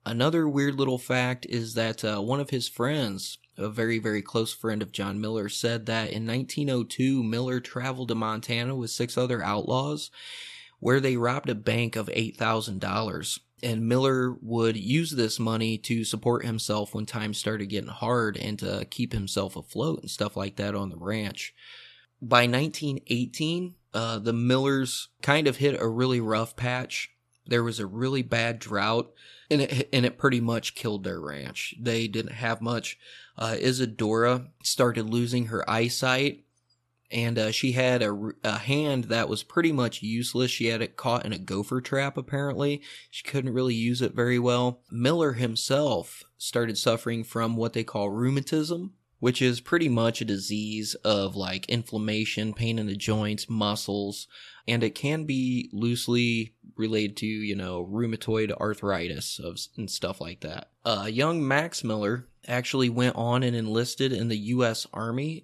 Another weird little fact is that uh, one of his friends, a very, very close friend of John Miller, said that in 1902, Miller traveled to Montana with six other outlaws where they robbed a bank of $8,000. And Miller would use this money to support himself when times started getting hard and to keep himself afloat and stuff like that on the ranch. By 1918, uh, the Millers kind of hit a really rough patch. There was a really bad drought and it, and it pretty much killed their ranch. They didn't have much. Uh, Isadora started losing her eyesight. And uh, she had a, a hand that was pretty much useless. She had it caught in a gopher trap, apparently. She couldn't really use it very well. Miller himself started suffering from what they call rheumatism, which is pretty much a disease of like inflammation, pain in the joints, muscles, and it can be loosely related to, you know, rheumatoid arthritis of and stuff like that. Uh, young Max Miller actually went on and enlisted in the u.s. army